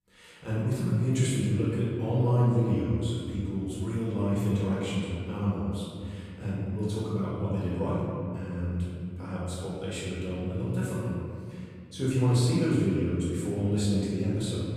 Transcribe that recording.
and we thought it'd be interesting to look at online videos of people's real-life interactions with animals. and we'll talk about what they did right and perhaps what they should have done a little differently. so if you want to see those videos before listening to the